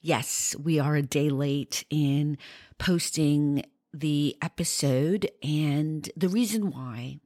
Yes, we are a day late in posting. The episode and the reason why.